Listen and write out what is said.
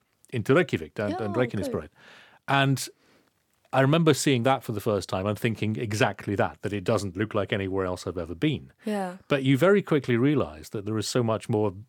into Reykjavik and, oh, and Reykjavik good. and. I remember seeing that for the first time. and thinking exactly that—that that it doesn't look like anywhere else I've ever been. Yeah. But you very quickly realise that there is so much more